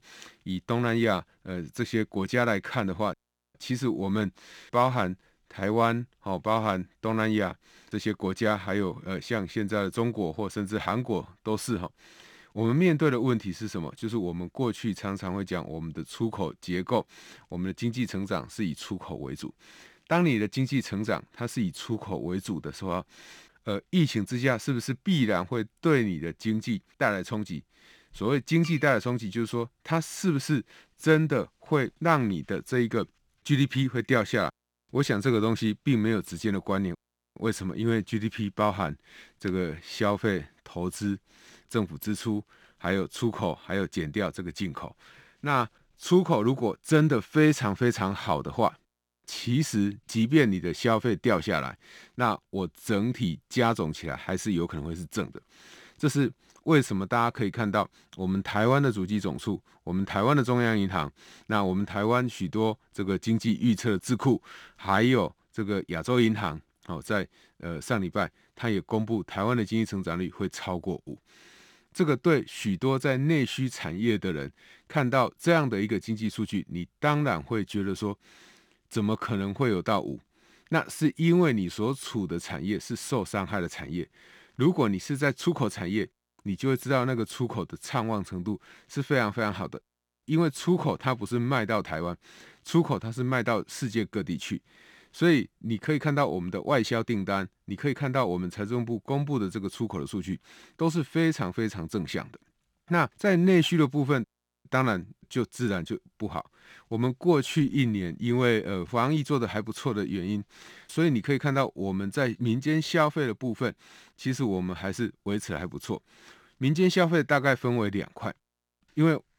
、以东南亚呃这些国家来看的话，其实我们包含台湾、哦、包含东南亚这些国家，还有呃像现在的中国或甚至韩国都是哈、哦。我们面对的问题是什么？就是我们过去常常会讲，我们的出口结构，我们的经济成长是以出口为主。当你的经济成长，它是以出口为主的，时候，呃，疫情之下是不是必然会对你的经济带来冲击？所谓经济带来冲击，就是说它是不是真的会让你的这一个 GDP 会掉下来？我想这个东西并没有直接的关联。为什么？因为 GDP 包含这个消费、投资、政府支出，还有出口，还有减掉这个进口。那出口如果真的非常非常好的话，其实，即便你的消费掉下来，那我整体加总起来还是有可能会是正的。这是为什么？大家可以看到，我们台湾的主机总数，我们台湾的中央银行，那我们台湾许多这个经济预测智库，还有这个亚洲银行，在呃上礼拜他也公布台湾的经济成长率会超过五。这个对许多在内需产业的人看到这样的一个经济数据，你当然会觉得说。怎么可能会有到五？那是因为你所处的产业是受伤害的产业。如果你是在出口产业，你就会知道那个出口的畅旺程度是非常非常好的。因为出口它不是卖到台湾，出口它是卖到世界各地去，所以你可以看到我们的外销订单，你可以看到我们财政部公布的这个出口的数据都是非常非常正向的。那在内需的部分。当然就自然就不好。我们过去一年因为呃防疫做的还不错的原因，所以你可以看到我们在民间消费的部分，其实我们还是维持的还不错。民间消费大概分为两块，因为